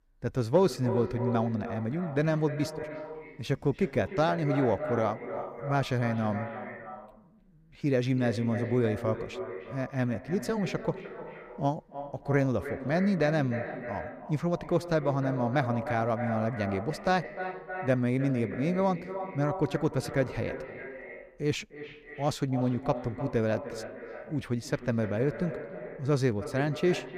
Tehát az valószínű volt, hogy mi már onnan elmegyünk, de nem volt biztos. És akkor ki kell találni, hogy jó, akkor a vásárhelyen a híres gimnázium az a Bolyai Falkas elméleti liceum, és akkor, a, akkor én oda fogok menni, de nem a informatika osztályba, hanem a mechanikára, ami a leggyengébb osztály, de még mindig éve van, mert akkor csak ott veszek egy helyet. És az, hogy mi mondjuk kaptunk útlevelet úgy, hogy szeptemberben jöttünk, az azért volt szerencsés,